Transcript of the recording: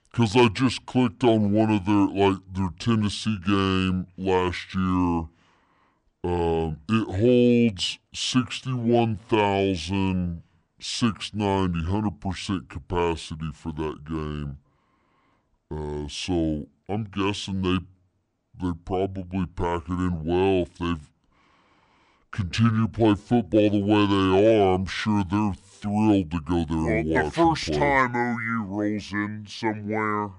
i just clicked on one of their like their tennessee game last year um it holds sixty one thousand six ninety hundred percent capacity for that game uh so i'm guessing they they probably pack it in well if they've continue to play football the way they are, I'm sure they're thrilled to go there well, and watch The first them play. time OU rolls in somewhere,